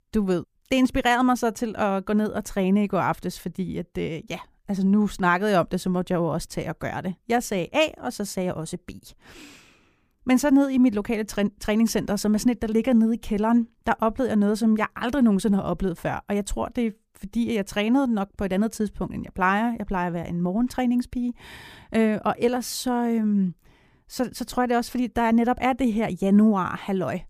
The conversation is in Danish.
du ved. Det inspirerede mig så til at gå ned og træne i går aftes, fordi at øh, ja, altså nu snakkede jeg om det, så måtte jeg jo også tage og gøre det. Jeg sagde A, og så sagde jeg også B. Men så ned i mit lokale træningscenter, som er sådan et, der ligger nede i kælderen, der oplevede jeg noget, som jeg aldrig nogensinde har oplevet før. Og jeg tror, det er fordi, at jeg trænede nok på et andet tidspunkt, end jeg plejer. Jeg plejer at være en morgentræningspige. Øh, og ellers så, øh, så, så tror jeg det er også, fordi der er netop er det her januar-halløj,